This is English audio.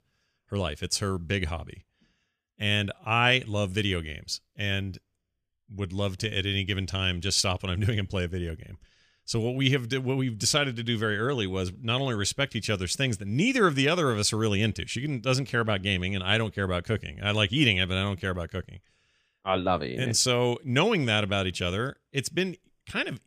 her life it's her big hobby and I love video games, and would love to at any given time just stop what I'm doing and play a video game. So what we have, what we've decided to do very early was not only respect each other's things that neither of the other of us are really into. She doesn't care about gaming, and I don't care about cooking. I like eating it, but I don't care about cooking. I love it. And so knowing that about each other, it's been kind of